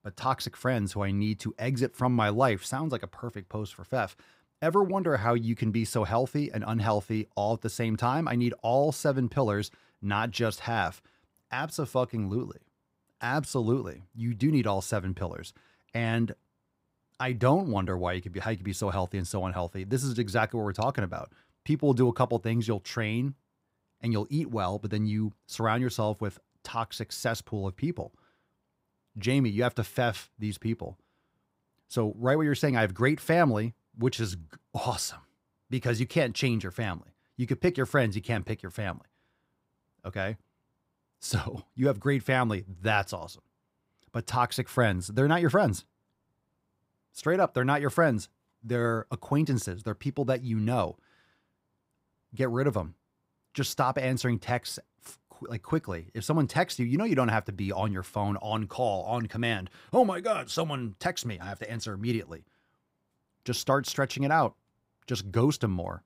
but toxic friends who I need to exit from my life. Sounds like a perfect post for Feff. Ever wonder how you can be so healthy and unhealthy all at the same time? I need all seven pillars, not just half. of fucking Absolutely. You do need all seven pillars. And I don't wonder why you could be, how you could be so healthy and so unhealthy. This is exactly what we're talking about. People will do a couple of things: you'll train, and you'll eat well, but then you surround yourself with toxic cesspool of people. Jamie, you have to feff these people. So, right where you're saying, I have great family, which is awesome, because you can't change your family. You could pick your friends, you can't pick your family. Okay, so you have great family. That's awesome but toxic friends they're not your friends straight up they're not your friends they're acquaintances they're people that you know get rid of them just stop answering texts qu- like quickly if someone texts you you know you don't have to be on your phone on call on command oh my god someone texts me i have to answer immediately just start stretching it out just ghost them more